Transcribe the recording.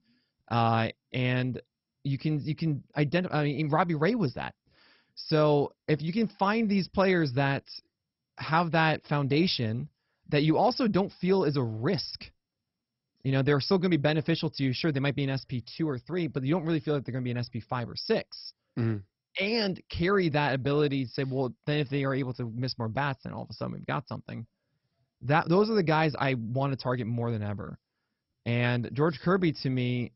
uh, and, you can you can identify. I mean, Robbie Ray was that. So if you can find these players that have that foundation, that you also don't feel is a risk, you know, they're still going to be beneficial to you. Sure, they might be an SP two or three, but you don't really feel like they're going to be an SP five or six, mm-hmm. and carry that ability. to Say, well, then if they are able to miss more bats, then all of a sudden we've got something. That those are the guys I want to target more than ever. And George Kirby to me.